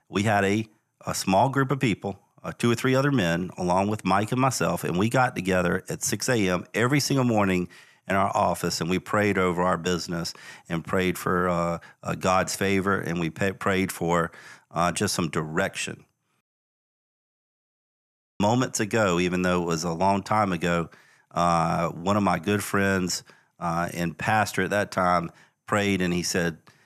we had a, a small group of people uh, two or three other men along with mike and myself and we got together at 6 a.m. every single morning in our office and we prayed over our business and prayed for uh, uh, god's favor and we pay- prayed for uh, just some direction. moments ago, even though it was a long time ago, uh, one of my good friends uh, and pastor at that time prayed and he said,